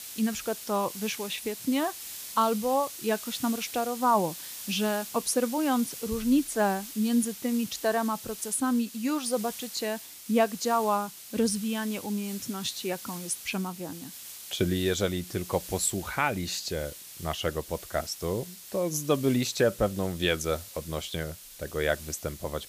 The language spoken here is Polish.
i na przykład to wyszło świetnie, Albo jakoś nam rozczarowało, że obserwując różnice między tymi czterema procesami, już zobaczycie jak działa rozwijanie umiejętności jaką jest przemawianie. Czyli jeżeli tylko posłuchaliście naszego podcastu, to zdobyliście pewną wiedzę odnośnie tego jak występować